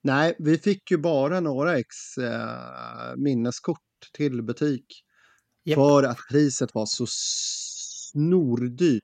nej, vi fick ju bara några ex, eh, minneskort till butik yep. för att priset var så